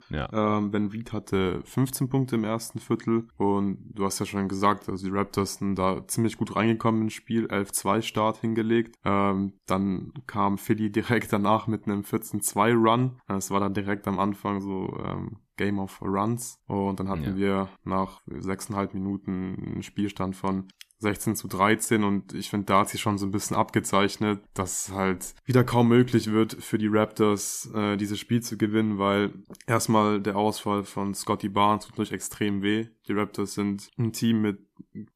Van ja. ähm, Vliet hatte 15 Punkte im ersten Viertel. Und du hast ja schon gesagt, also die Raptors sind da ziemlich gut reingekommen ins Spiel, 11 2 start hingelegt. Ähm, dann kam Philly direkt danach mit einem 14-2-Run. Das war dann direkt am Anfang so ähm, Game of Runs. Und dann hatten ja. wir nach 6,5 Minuten einen Spielstand von 16 zu 13, und ich finde, da hat sie schon so ein bisschen abgezeichnet, dass es halt wieder kaum möglich wird, für die Raptors äh, dieses Spiel zu gewinnen, weil erstmal der Ausfall von Scotty Barnes tut natürlich extrem weh. Die Raptors sind ein Team mit.